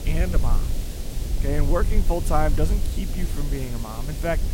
and a mom. Okay, and working full time doesn't keep you from being a mom. In fact,